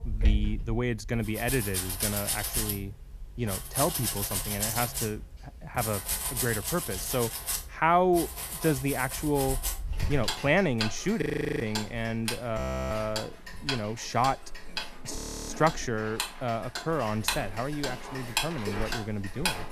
the the way it's going to be edited is going to actually you know, tell people something, and it has to have a, a greater purpose. So, how does the actual, you know, planning and shooting and uh, you know shot structure uh, occur on set? How are you actually determining what you're going to be doing?